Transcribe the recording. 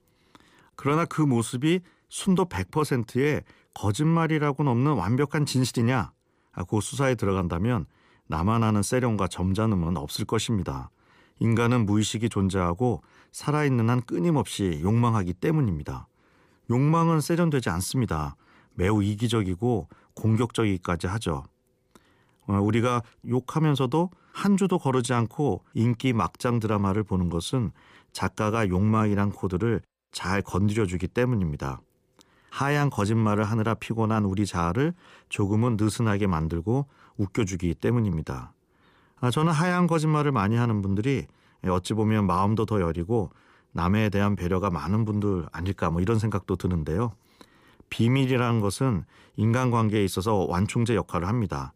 그러나 그 모습이 순도 100%의 거짓말이라고는 없는 완벽한 진실이냐? 고 수사에 들어간다면 나만 아는 세련과 점잖음은 없을 것입니다. 인간은 무의식이 존재하고 살아있는 한 끊임없이 욕망하기 때문입니다. 욕망은 세련되지 않습니다. 매우 이기적이고 공격적이기까지 하죠. 우리가 욕하면서도 한 주도 거르지 않고 인기 막장 드라마를 보는 것은 작가가 욕망이란 코드를 잘 건드려주기 때문입니다. 하얀 거짓말을 하느라 피곤한 우리 자아를 조금은 느슨하게 만들고 웃겨주기 때문입니다. 아~ 저는 하얀 거짓말을 많이 하는 분들이 어찌 보면 마음도 더 여리고 남에 대한 배려가 많은 분들 아닐까 뭐~ 이런 생각도 드는데요. 비밀이라는 것은 인간관계에 있어서 완충제 역할을 합니다.